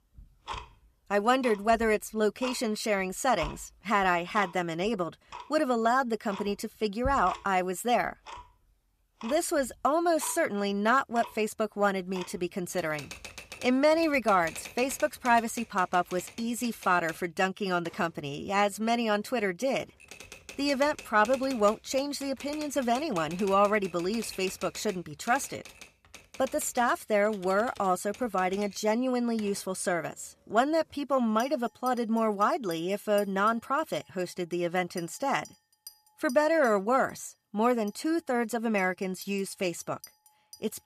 I wondered whether its location sharing settings, had I had them enabled, would have allowed the company to figure out I was there. This was almost certainly not what Facebook wanted me to be considering. In many regards, Facebook's privacy pop up was easy fodder for dunking on the company, as many on Twitter did. The event probably won't change the opinions of anyone who already believes Facebook shouldn't be trusted. But the staff there were also providing a genuinely useful service, one that people might have applauded more widely if a nonprofit hosted the event instead. For better or worse, more than two thirds of Americans use Facebook. It's